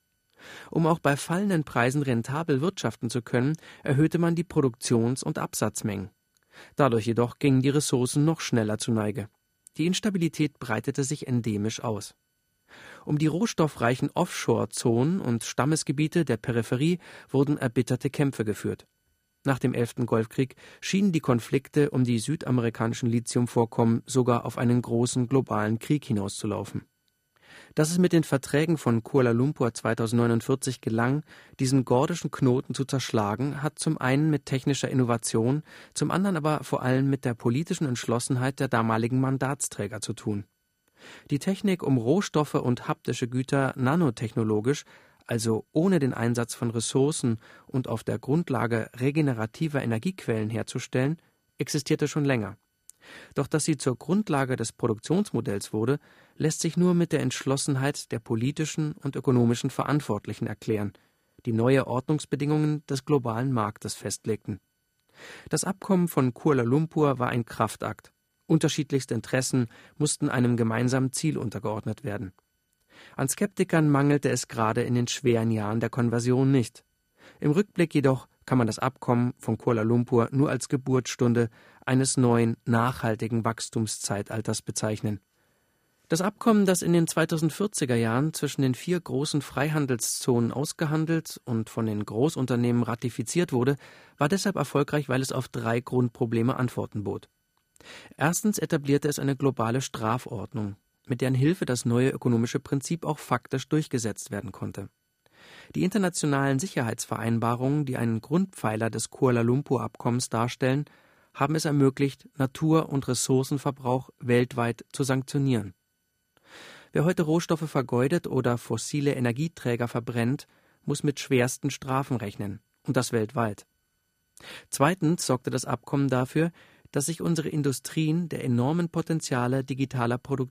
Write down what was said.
Um auch bei fallenden Preisen rentabel wirtschaften zu können, erhöhte man die Produktions und Absatzmengen. Dadurch jedoch gingen die Ressourcen noch schneller zu Neige. Die Instabilität breitete sich endemisch aus. Um die rohstoffreichen Offshore Zonen und Stammesgebiete der Peripherie wurden erbitterte Kämpfe geführt. Nach dem Elften Golfkrieg schienen die Konflikte um die südamerikanischen Lithiumvorkommen sogar auf einen großen globalen Krieg hinauszulaufen. Dass es mit den Verträgen von Kuala Lumpur 2049 gelang, diesen gordischen Knoten zu zerschlagen, hat zum einen mit technischer Innovation, zum anderen aber vor allem mit der politischen Entschlossenheit der damaligen Mandatsträger zu tun. Die Technik, um Rohstoffe und haptische Güter nanotechnologisch also ohne den Einsatz von Ressourcen und auf der Grundlage regenerativer Energiequellen herzustellen, existierte schon länger. Doch dass sie zur Grundlage des Produktionsmodells wurde, lässt sich nur mit der Entschlossenheit der politischen und ökonomischen Verantwortlichen erklären, die neue Ordnungsbedingungen des globalen Marktes festlegten. Das Abkommen von Kuala Lumpur war ein Kraftakt. Unterschiedlichste Interessen mussten einem gemeinsamen Ziel untergeordnet werden. An Skeptikern mangelte es gerade in den schweren Jahren der Konversion nicht. Im Rückblick jedoch kann man das Abkommen von Kuala Lumpur nur als Geburtsstunde eines neuen, nachhaltigen Wachstumszeitalters bezeichnen. Das Abkommen, das in den 2040er Jahren zwischen den vier großen Freihandelszonen ausgehandelt und von den Großunternehmen ratifiziert wurde, war deshalb erfolgreich, weil es auf drei Grundprobleme Antworten bot. Erstens etablierte es eine globale Strafordnung mit deren Hilfe das neue ökonomische Prinzip auch faktisch durchgesetzt werden konnte. Die internationalen Sicherheitsvereinbarungen, die einen Grundpfeiler des Kuala Lumpur Abkommens darstellen, haben es ermöglicht, Natur und Ressourcenverbrauch weltweit zu sanktionieren. Wer heute Rohstoffe vergeudet oder fossile Energieträger verbrennt, muss mit schwersten Strafen rechnen, und das weltweit. Zweitens sorgte das Abkommen dafür, dass sich unsere Industrien der enormen Potenziale digitaler